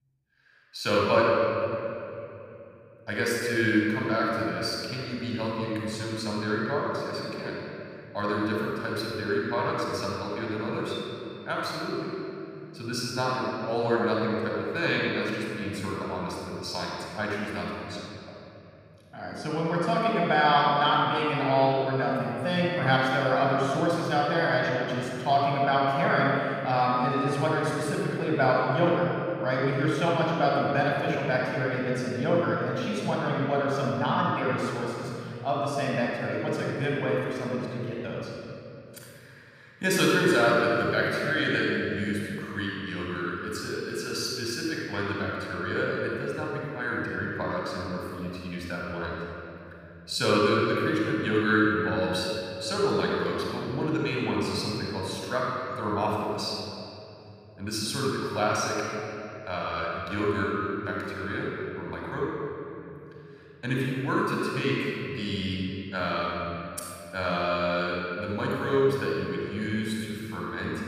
so but I guess to come back to this, can you be healthy and consume some dairy products? Yes, you can. Are there different types of dairy products and some healthier than others? Absolutely. So, this is not an all or nothing type of thing. And that's just being sort of honest with the science. I choose not to consume it though. All right. So, when we're talking about not being an all or nothing thing, perhaps there are other sources out there, as you were just talking about, Karen um, is, is wondering specifically about yogurt. Right. We hear so much about the beneficial bacteria that's in yogurt. And she's wondering what are some non-dairy sources of the same bacteria? What's a good way for somebody to get those? Yeah, so it turns out that the bacteria that you use to create yogurt, it's a it's a specific blend of bacteria, and it does not require dairy products in order for you to use that blend. So the, the creation of yogurt involves several microbes, but one of the main ones is something called strep thermophilus. And this is sort of the classic uh, yogurt bacteria or microbe and if you were to take the um, uh, the microbes that you would use to ferment